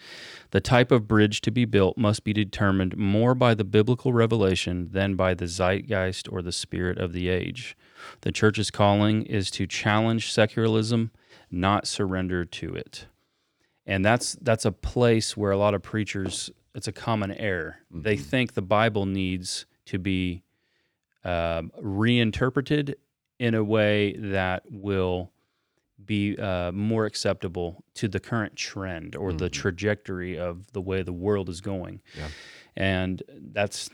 the type of bridge to be built must be determined more by the biblical revelation than by the zeitgeist or the spirit of the age. The church's calling is to challenge secularism, not surrender to it. And that's that's a place where a lot of preachers—it's a common error—they mm-hmm. think the Bible needs to be uh, reinterpreted in a way that will be uh, more acceptable to the current trend or mm-hmm. the trajectory of the way the world is going. Yeah. And that's